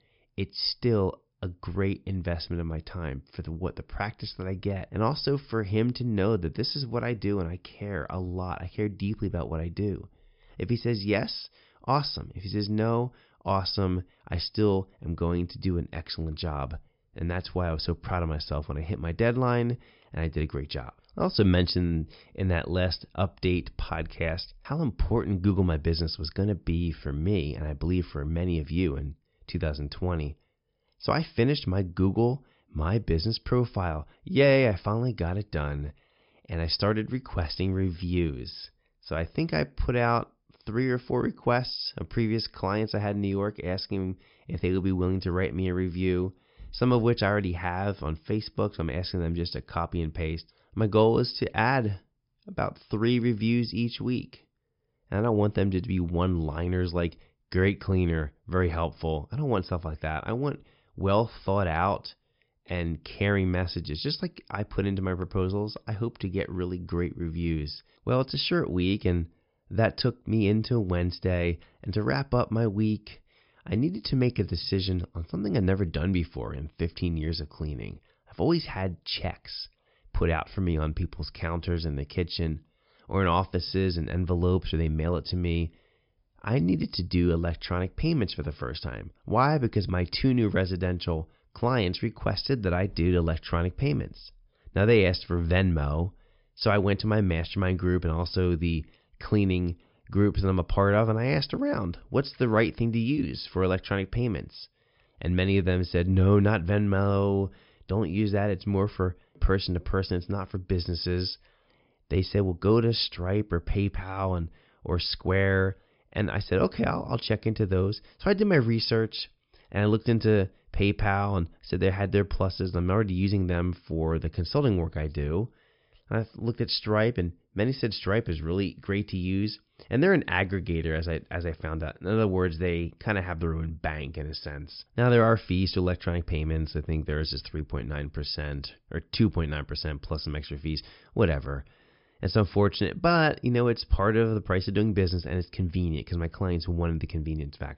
it's still a great investment of in my time for the what the practice that I get and also for him to know that this is what I do and I care a lot I care deeply about what I do if he says yes awesome if he says no awesome I still am going to do an excellent job and that's why I was so proud of myself when I hit my deadline and I did a great job I also mentioned in that last update podcast how important Google my business was going to be for me and I believe for many of you in 2020 so I finished my Google My Business profile. Yay! I finally got it done, and I started requesting reviews. So I think I put out three or four requests of previous clients I had in New York, asking if they would be willing to write me a review. Some of which I already have on Facebook, so I'm asking them just to copy and paste. My goal is to add about three reviews each week, and I don't want them to be one-liners like "Great cleaner, very helpful." I don't want stuff like that. I want well thought out and caring messages, just like I put into my proposals. I hope to get really great reviews. Well, it's a short week, and that took me into Wednesday. And to wrap up my week, I needed to make a decision on something I'd never done before in 15 years of cleaning. I've always had checks put out for me on people's counters in the kitchen or in offices and envelopes, or they mail it to me. I needed to do electronic payments for the first time. Why? Because my two new residential clients requested that I do electronic payments. Now, they asked for Venmo. So I went to my mastermind group and also the cleaning groups that I'm a part of. And I asked around, what's the right thing to use for electronic payments? And many of them said, no, not Venmo. Don't use that. It's more for person to person, it's not for businesses. They said, well, go to Stripe or PayPal and, or Square. And I said, okay, I'll, I'll check into those. So I did my research and I looked into PayPal and said they had their pluses. I'm already using them for the consulting work I do. And I looked at Stripe and many said Stripe is really great to use. And they're an aggregator, as I as I found out. In other words, they kind of have their own bank in a sense. Now there are fees to so electronic payments. I think theirs is 3.9 percent or 2.9 percent plus some extra fees, whatever. It's unfortunate, but you know it's part of the price of doing business, and it's convenient because my clients wanted the convenience